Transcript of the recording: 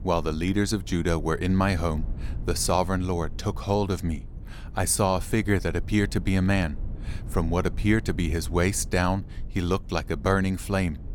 while the leaders of judah were in my home the sovereign lord took hold of me. i saw a figure that appeared to be a man from what appeared to be his waist down he looked like a burning flame